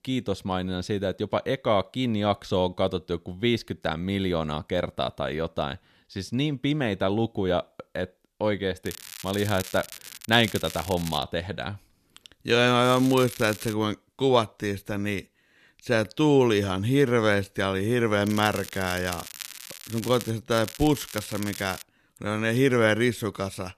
kiitosmaininnan siitä, että jopa ekaakin jakso on katsottu joku 50 miljoonaa kertaa tai jotain. Siis niin pimeitä lukuja, että oikeesti mä olin ihan, että näinkö tätä hommaa tehdään. Joo, en muista, että se kun kuvattiin sitä, niin se tuuli ihan hirveästi ja oli hirveän märkää. Ja sun puskassa, mikä on ne hirveän rissukasa,